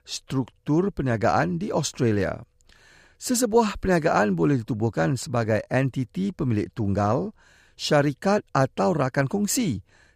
struktur di Australia. Sesebuah perniagaan boleh ditubuhkan sebagai entiti pemilik tunggal, syarikat atau rakan kongsi,